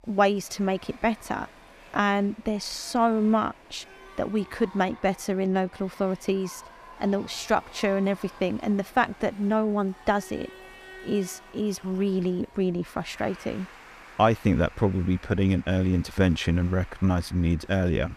ways to make it better, and there's so much that we could make better in local authorities and the structure and everything. And the fact that no one does it is, is really, really frustrating. I think that probably putting an early intervention and recognizing needs earlier,